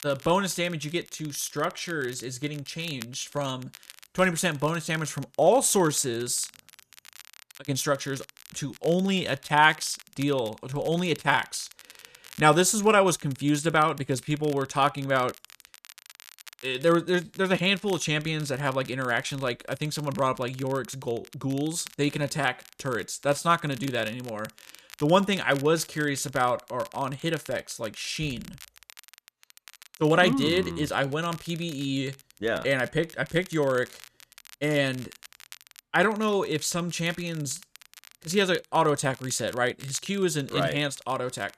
the bonus damage you get to structures is getting changed from 20% bonus damage from all sources against like structures to only attacks deal to only attacks now this is what i was confused about because people were talking about there, there's, there's a handful of champions that have like interactions like i think someone brought up like yorick's ghouls they can attack turrets that's not going to do that anymore the one thing i was curious about are on hit effects like sheen so what i did mm. is i went on pbe yeah and i picked i picked yorick and i don't know if some champions because he has an auto attack reset right his q is an enhanced right. auto attack